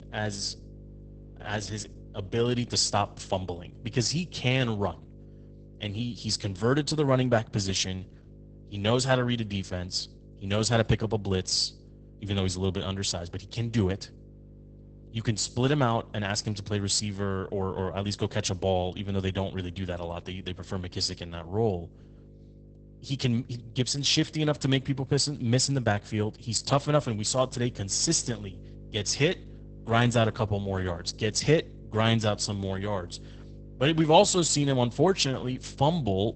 as as his ability to stop fumbling because he can run, and he, hes converted to the running back position. He knows how to read a defense. He knows how to pick up a blitz, even though he's a little bit undersized, but he can do it you can split him out and ask him to play receiver or or at least go catch a ball even though they don't really do that a lot they they prefer mckissick in that role he can gibson's shifty enough to make people piss in, miss in the backfield he's tough enough and we saw it today consistently gets hit grinds out a couple more yards gets hit grinds out some more yards but we've also seen him unfortunately fumble